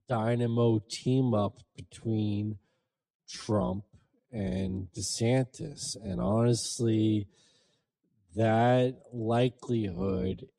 dynamo team up between Trump and DeSantis. And honestly, that likelihood